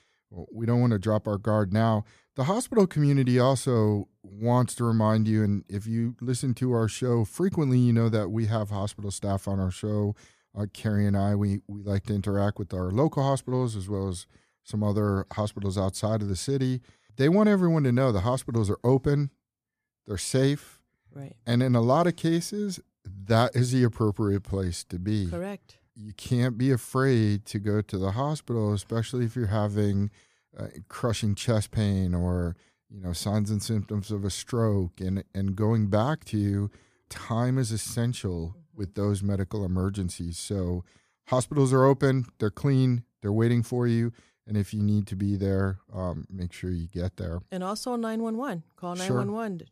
we don't want to drop our guard now. The hospital community also wants to remind you and if you listen to our show frequently, you know that we have hospital staff on our show uh carrie and i we we like to interact with our local hospitals as well as. Some other hospitals outside of the city. They want everyone to know the hospitals are open, they're safe, right? And in a lot of cases, that is the appropriate place to be. Correct. You can't be afraid to go to the hospital, especially if you're having uh, crushing chest pain or you know signs and symptoms of a stroke. and, and going back to you, time is essential mm-hmm. with those medical emergencies. So hospitals are open, they're clean, they're waiting for you. And if you need to be there, um, make sure you get there. And also, nine one one, call nine one one.